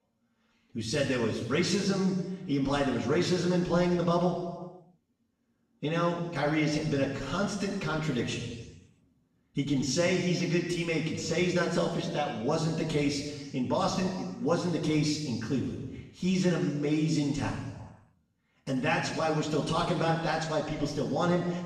who said there was racism. He implied there was racism in playing in the bubble. You know, Kyrie has been a constant contradiction. He can say he's a good teammate, he can say he's not selfish, that wasn't the case in Boston, it wasn't the case in Cleveland. He's an amazing talent. And that's why we're still talking about it, that's why people still want him,